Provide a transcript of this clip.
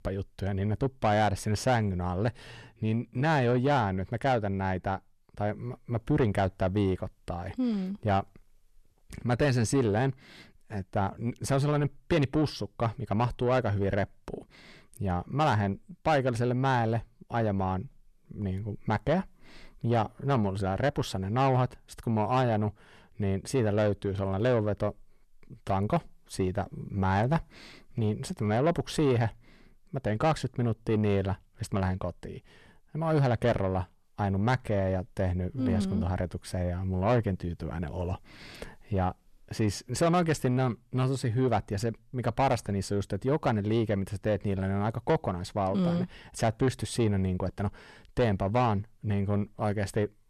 niin ne tuppaa jäädä sinne sängyn alle, niin nämä ei ole jäänyt. Mä käytän näitä, tai mä, mä pyrin käyttää viikoittain. Hmm. Ja mä teen sen silleen, että se on sellainen pieni pussukka, mikä mahtuu aika hyvin reppuun. Ja mä lähden paikalliselle mäelle ajamaan niin kuin mäkeä, ja ne on mulla siellä repussa ne nauhat. Sitten kun mä oon ajanut niin siitä löytyy, sellainen ollaan siitä mäeltä, niin sitten mä menen lopuksi siihen. Mä teen 20 minuuttia niillä, sitten mä lähden kotiin. Ja mä oon yhdellä kerralla ainu mäkeä ja tehnyt mm-hmm. vieskuntaharjoitukseen ja mulla on oikein tyytyväinen olo. Ja siis se on oikeasti, ne on, ne on tosi hyvät ja se mikä parasta niissä on just, että jokainen liike, mitä sä teet niillä, ne on aika kokonaisvaltainen, mm-hmm. sä et pysty siinä niin kun, että no, teenpä vaan niin kun oikeasti.